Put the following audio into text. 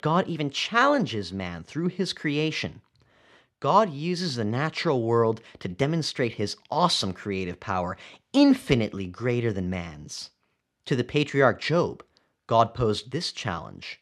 God even challenges man through his creation. God uses the natural world to demonstrate his awesome creative power, infinitely greater than man's. To the patriarch Job, God posed this challenge